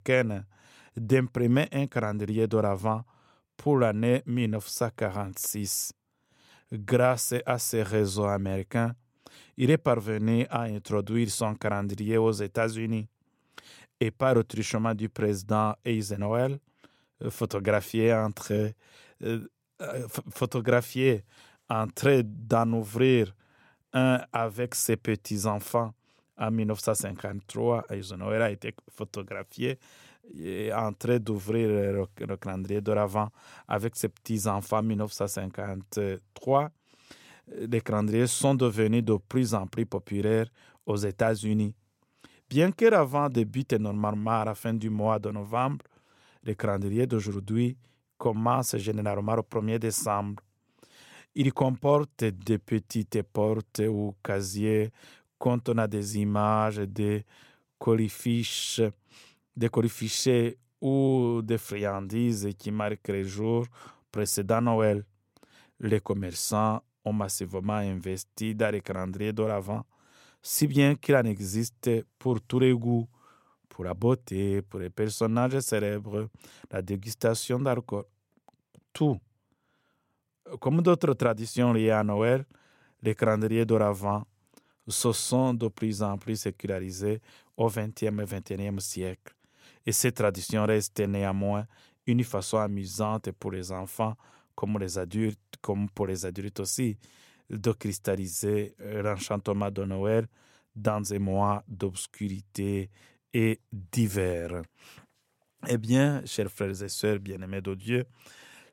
d'imprimer un calendrier doravant pour l'année 1946. Grâce à ces réseaux américains, il est parvenu à introduire son calendrier aux États-Unis et par le truchement du président Eisenhower, photographié entre euh, euh, photographié en train d'en ouvrir un avec ses petits-enfants en 1953, Eisenhower a été photographié, et en train d'ouvrir le calendrier de l'avant avec ses petits-enfants en 1953, les calendriers sont devenus de plus en plus populaires aux États-Unis. Bien que l'avant débute normalement à la fin du mois de novembre, les calendriers d'aujourd'hui commencent généralement au 1er décembre. Il comporte des petites portes ou casiers contenant des images, des colifiches, des colifiches ou des friandises qui marquent les jours précédant Noël. Les commerçants ont massivement investi dans les calendriers de l'avant, si bien qu'il en existe pour tous les goûts, pour la beauté, pour les personnages célèbres, la dégustation d'alcool, tout. Comme d'autres traditions liées à Noël, les crâneries d'Oravent se sont de plus en plus sécularisés au XXe et XXIe siècle. Et ces traditions restent néanmoins une façon amusante pour les enfants, comme, les adultes, comme pour les adultes aussi, de cristalliser l'enchantement de Noël dans des mois d'obscurité et d'hiver. Eh bien, chers frères et sœurs, bien-aimés de Dieu,